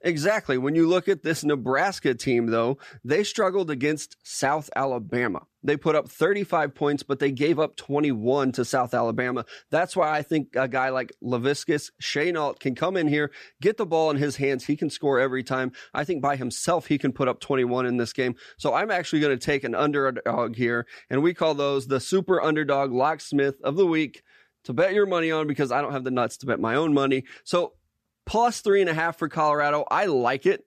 exactly. When you look at this Nebraska team, though, they struggled against South Alabama. They put up 35 points, but they gave up 21 to South Alabama. That's why I think a guy like Leviscus, Shaynault can come in here, get the ball in his hands. He can score every time. I think by himself, he can put up 21 in this game. So I'm actually going to take an underdog here. And we call those the super underdog locksmith of the week to bet your money on because I don't have the nuts to bet my own money. So plus three and a half for Colorado. I like it.